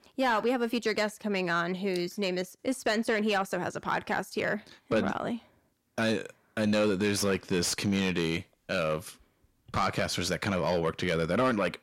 yeah, we have a future guest coming on whose name is is Spencer, and he also has a podcast here. But in I I know that there's like this community of podcasters that kind of all work together that aren't like